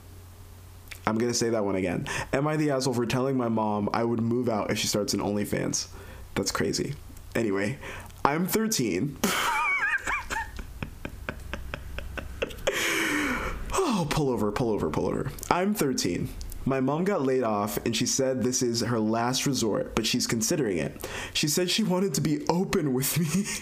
I'm going to say that one again. Am I the asshole for telling my mom I would move out if she starts an OnlyFans? That's crazy. Anyway, I'm 13. Oh, pull over, pull over, pull over. I'm 13. My mom got laid off and she said this is her last resort, but she's considering it. She said she wanted to be open with me